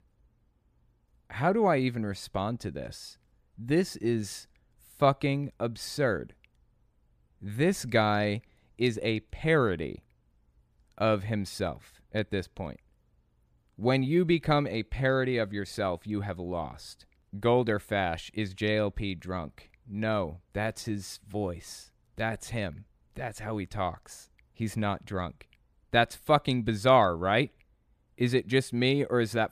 How do I even respond to this? This is fucking absurd. This guy is a parody of himself at this point when you become a parody of yourself you have lost. goldorfash is jlp drunk no that's his voice that's him that's how he talks he's not drunk that's fucking bizarre right is it just me or is that